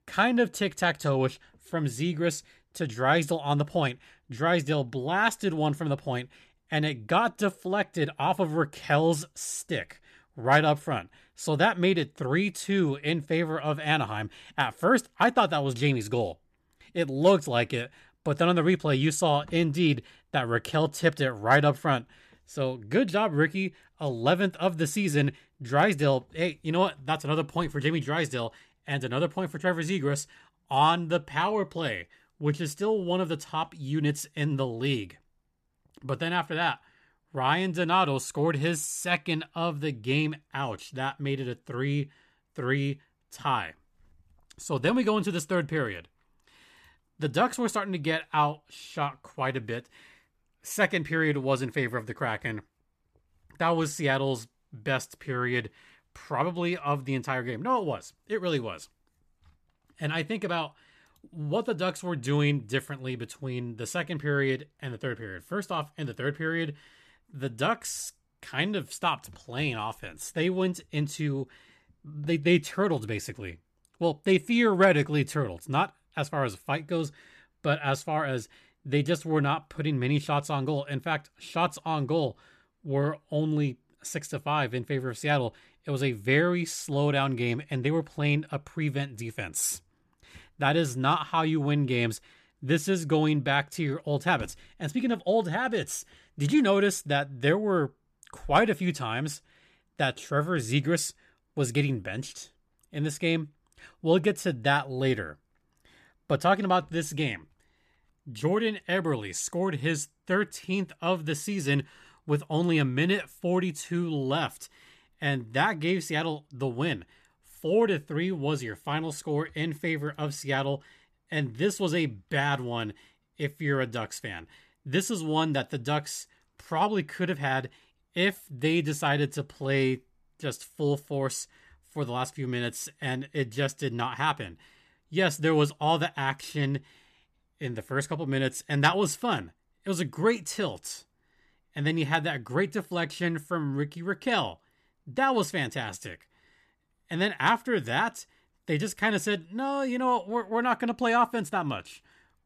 kind of tic tac toe ish from Zegras to Drysdale on the point. Drysdale blasted one from the point and it got deflected off of Raquel's stick. Right up front. So that made it 3 2 in favor of Anaheim. At first, I thought that was Jamie's goal. It looked like it. But then on the replay, you saw indeed that Raquel tipped it right up front. So good job, Ricky. 11th of the season. Drysdale, hey, you know what? That's another point for Jamie Drysdale and another point for Trevor Zegras on the power play, which is still one of the top units in the league. But then after that, Ryan Donato scored his second of the game. Ouch. That made it a 3 3 tie. So then we go into this third period. The Ducks were starting to get outshot quite a bit. Second period was in favor of the Kraken. That was Seattle's best period, probably, of the entire game. No, it was. It really was. And I think about what the Ducks were doing differently between the second period and the third period. First off, in the third period, the Ducks kind of stopped playing offense. They went into they they turtled basically. Well, they theoretically turtled, not as far as a fight goes, but as far as they just were not putting many shots on goal. In fact, shots on goal were only six to five in favor of Seattle. It was a very slow down game, and they were playing a prevent defense. That is not how you win games. This is going back to your old habits. And speaking of old habits. Did you notice that there were quite a few times that Trevor Ziegris was getting benched in this game? We'll get to that later. But talking about this game, Jordan Eberly scored his thirteenth of the season with only a minute forty-two left, and that gave Seattle the win. Four to three was your final score in favor of Seattle, and this was a bad one if you're a Ducks fan this is one that the ducks probably could have had if they decided to play just full force for the last few minutes and it just did not happen yes there was all the action in the first couple of minutes and that was fun it was a great tilt and then you had that great deflection from ricky raquel that was fantastic and then after that they just kind of said no you know what? We're, we're not going to play offense that much